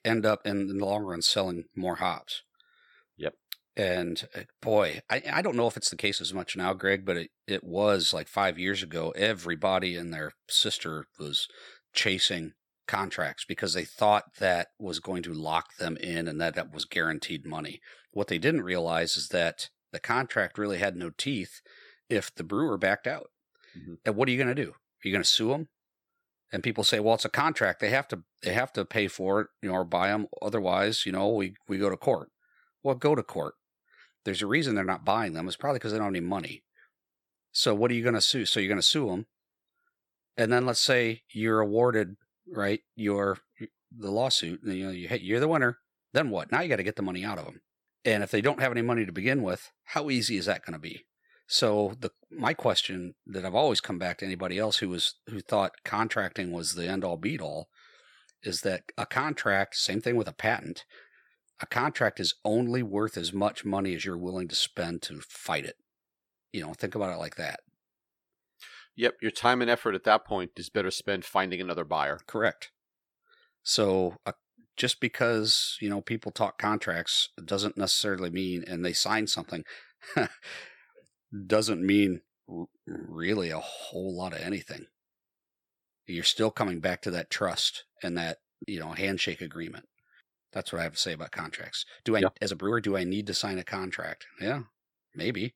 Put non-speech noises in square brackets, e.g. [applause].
end up in, in the long run selling more hops. And boy, I, I don't know if it's the case as much now, Greg, but it, it was like five years ago, everybody and their sister was chasing contracts because they thought that was going to lock them in and that that was guaranteed money. What they didn't realize is that the contract really had no teeth if the brewer backed out. Mm-hmm. And what are you going to do? Are you going to sue them? And people say, well, it's a contract. They have to, they have to pay for it, you know, or buy them. Otherwise, you know, we, we go to court. Well, go to court. There's a reason they're not buying them. It's probably because they don't have any money. So what are you going to sue? So you're going to sue them, and then let's say you're awarded, right? Your the lawsuit, you know, you, you're the winner. Then what? Now you got to get the money out of them. And if they don't have any money to begin with, how easy is that going to be? So the my question that I've always come back to anybody else who was who thought contracting was the end all, beat all, is that a contract? Same thing with a patent. A contract is only worth as much money as you're willing to spend to fight it. You know, think about it like that. Yep. Your time and effort at that point is better spent finding another buyer. Correct. So uh, just because, you know, people talk contracts doesn't necessarily mean, and they sign something, [laughs] doesn't mean r- really a whole lot of anything. You're still coming back to that trust and that, you know, handshake agreement that's what i have to say about contracts do i yeah. as a brewer do i need to sign a contract yeah maybe